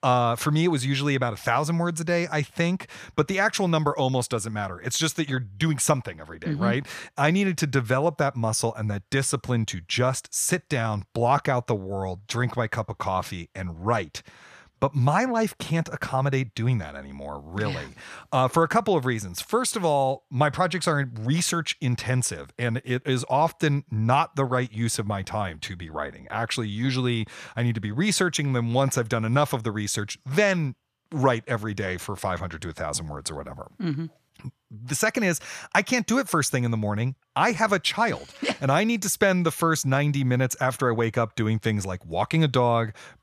Uh for me, it was usually about a thousand words a day, I think, but the actual number almost doesn't matter. It's just that you're doing something every day, mm-hmm. right? I needed to develop that muscle and that discipline to just sit down, block out the world, drink my cup of coffee, and write but my life can't accommodate doing that anymore really uh, for a couple of reasons first of all my projects are research intensive and it is often not the right use of my time to be writing actually usually i need to be researching them once i've done enough of the research then write every day for 500 to 1000 words or whatever mm-hmm. The second is, I can't do it first thing in the morning. I have a child and I need to spend the first 90 minutes after I wake up doing things like walking a dog,